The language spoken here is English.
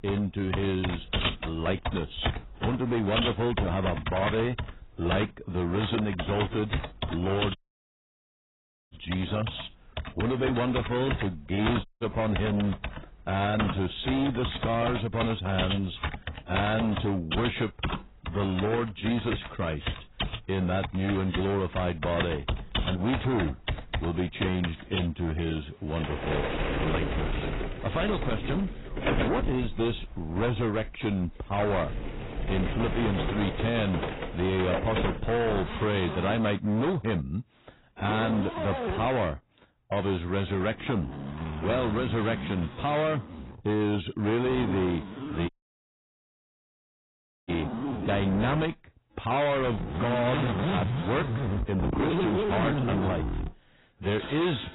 into his likeness wouldn't it be wonderful to have a body like the risen exalted lord jesus wouldn't it be wonderful to gaze upon him and to see the scars upon his hands and to worship the lord jesus christ in that new and glorified body and we too will be changed into his wonderful likeness a final question what is this resurrection power in philippians 3.10 the apostle paul prayed that i might know him and the power of his resurrection well resurrection power is really the, the dynamic power of god at work in the Christian's heart and life, there is